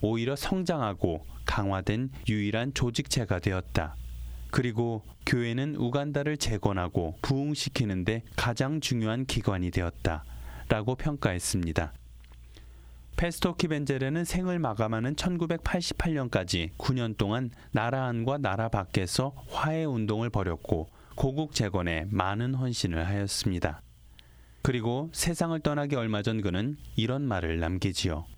오히려 성장하고 강화된 유일한 조직체가 되었다. 그리고 교회는 우간다를 재건하고 부흥시키는데 가장 중요한 기관이 되었다. 라고 평가했습니다. 페스토키 벤제르는 생을 마감하는 1988년까지 9년 동안 나라 안과 나라 밖에서 화해 운동을 벌였고 고국 재건에 많은 헌신을 하였습니다. 그리고 세상을 떠나기 얼마 전 그는 이런 말을 남기지요.